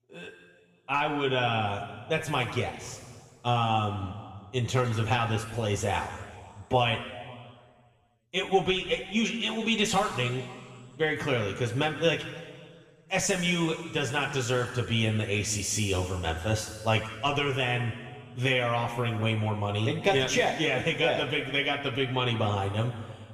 I would uh, that's my guess um, in terms of how this plays out. But it will be it, it will be disheartening. Very clearly, because Mem- like SMU does not deserve to be in the ACC over Memphis. Like, other than they are offering way more money, they got you the know, check. Th- yeah, they got yeah. the big. They got the big money behind them,